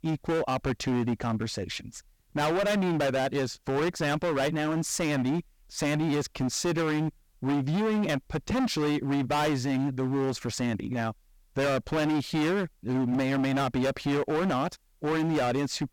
equal opportunity conversations. Now, what I mean by that is, for example, right now in Sandy, Sandy is considering. Reviewing and potentially revising the rules for Sandy. Now, there are plenty here who may or may not be up here or not, or in the audience who